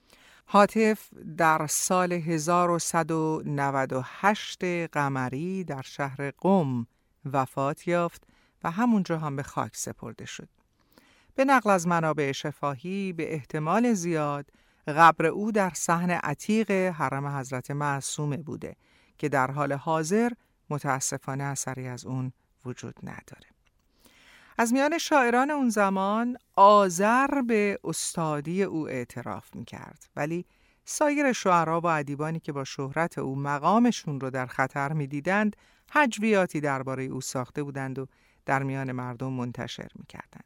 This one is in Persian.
حاطف در سال 1198 قمری در شهر قم وفات یافت و همونجا هم به خاک سپرده شد به نقل از منابع شفاهی به احتمال زیاد قبر او در صحن عتیق حرم حضرت معصومه بوده که در حال حاضر متاسفانه اثری از اون وجود نداره از میان شاعران اون زمان آذر به استادی او اعتراف می کرد ولی سایر شعرا و ادیبانی که با شهرت او مقامشون رو در خطر میدیدند دیدند هجویاتی درباره او ساخته بودند و در میان مردم منتشر